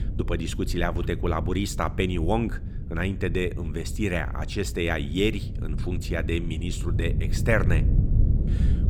după discuțiile avute cu laburista Penny Wong, înainte de investirea acesteia ieri în funcția de ministru de externe.